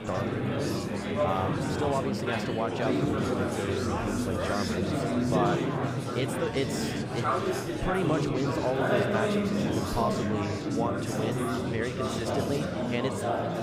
dark weakness. Um, still obviously has to watch out for things like ghosts and things like charmers. But it's the it's it pretty much wins all of those matchups that you can possibly want to win very consistently. And it's